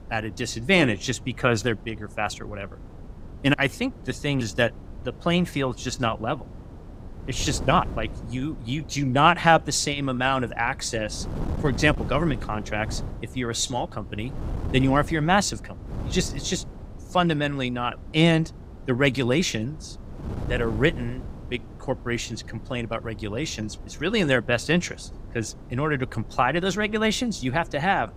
at a disadvantage just because they're bigger, faster, or whatever? And I think the thing is that the playing field is just not level. It's just not like you you do not have the same amount of access, for example, government contracts, if you're a small company than you are if you're a massive company. You just, it's just Fundamentally, not and the regulations that are written. Big corporations complain about regulations. It's really in their best interest because in order to comply to those regulations, you have to have